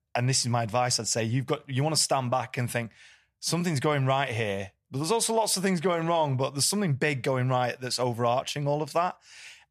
I, and this is my advice. I'd say you've got you want to stand back and think something's going right here, but there's also lots of things going wrong. But there's something big going right that's overarching all of that.